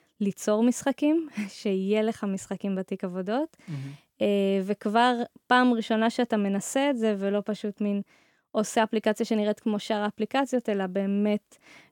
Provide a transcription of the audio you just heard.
ליצור משחקים, שיהיה לך משחקים בתיק עבודות. Mm-hmm. Uh, וכבר פעם ראשונה שאתה מנסה את זה, ולא פשוט מין עושה אפליקציה שנראית כמו שאר האפליקציות, אלא באמת